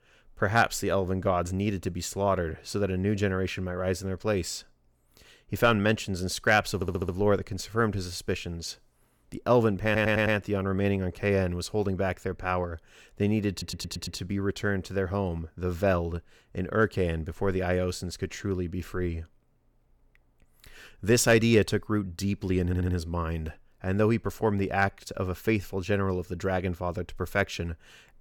Perhaps the elven gods needed to be slaughtered so that a new generation might rise in their place. He found mentions and scraps of lore that confirmed his suspicions. The elven pantheon remaining on Cayenne was holding back their power. They needed to be returned to their home, the Veld, in urkan before the Iosans could truly be free this idea took root deeply in his mind and though he performed the act of a faithful general of the dragon father to perfection